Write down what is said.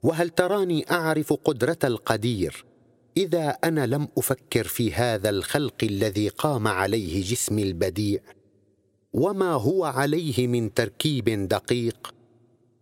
وهل تراني اعرف قدره القدير اذا انا لم افكر في هذا الخلق الذي قام عليه جسم البديع وما هو عليه من تركيب دقيق